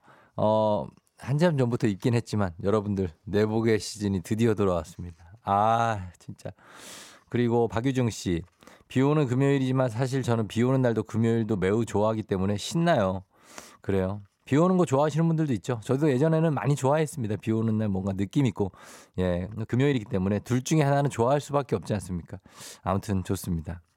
한참 전부터 입긴 했지만 여러분들 내복의 시즌이 드디어 돌아왔습니다. 아 진짜 그리고 박유중 씨 비오는 금요일이지만 사실 저는 비오는 날도 금요일도 매우 좋아하기 때문에 신나요, 그래요. 비오는 거 좋아하시는 분들도 있죠. 저도 예전에는 많이 좋아했습니다. 비오는 날 뭔가 느낌 있고 예 금요일이기 때문에 둘 중에 하나는 좋아할 수밖에 없지 않습니까? 아무튼 좋습니다.